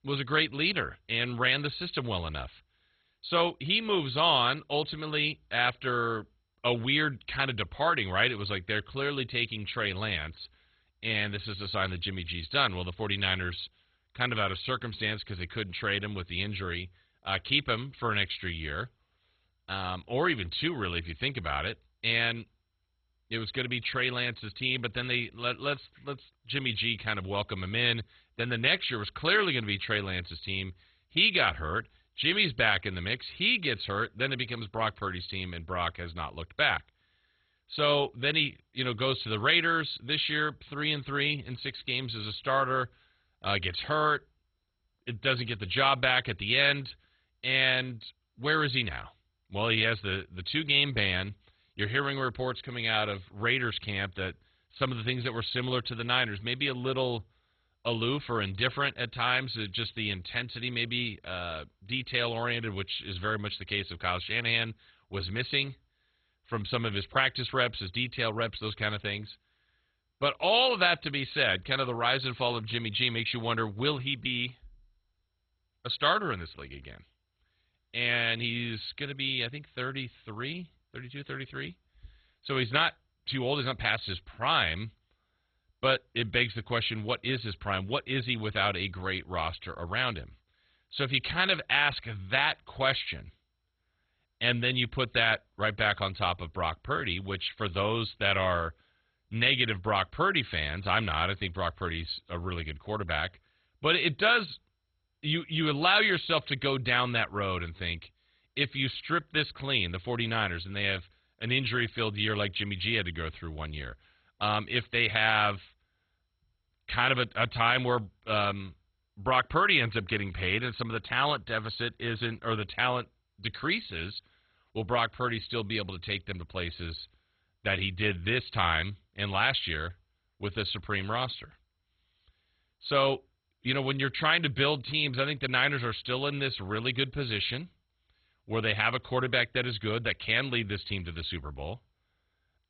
was a great leader and ran the system well enough so he moves on ultimately after a weird kind of departing right it was like they're clearly taking Trey Lance and this is a sign that Jimmy G's done well the 49ers Kind of out of circumstance because they couldn't trade him with the injury, uh, keep him for an extra year, um, or even two, really, if you think about it. And it was going to be Trey Lance's team, but then they let, let's let's Jimmy G kind of welcome him in. Then the next year was clearly going to be Trey Lance's team. He got hurt. Jimmy's back in the mix. He gets hurt. Then it becomes Brock Purdy's team, and Brock has not looked back. So then he, you know, goes to the Raiders this year, three and three in six games as a starter. Uh, gets hurt, it doesn't get the job back at the end, and where is he now? Well, he has the the two game ban. You're hearing reports coming out of Raiders camp that some of the things that were similar to the Niners, maybe a little aloof or indifferent at times, it just the intensity, maybe uh, detail oriented, which is very much the case of Kyle Shanahan was missing from some of his practice reps, his detail reps, those kind of things. But all of that to be said, kind of the rise and fall of Jimmy G makes you wonder, will he be a starter in this league again? And he's going to be, I think, 33, 32, 33. So he's not too old. He's not past his prime, but it begs the question what is his prime? What is he without a great roster around him? So if you kind of ask that question and then you put that right back on top of Brock Purdy, which for those that are negative brock purdy fans i'm not i think brock purdy's a really good quarterback but it does you you allow yourself to go down that road and think if you strip this clean the 49ers and they have an injury filled year like jimmy g had to go through one year um, if they have kind of a, a time where um, brock purdy ends up getting paid and some of the talent deficit isn't or the talent decreases will brock purdy still be able to take them to places that he did this time and last year with a supreme roster. So, you know, when you're trying to build teams, I think the Niners are still in this really good position where they have a quarterback that is good that can lead this team to the Super Bowl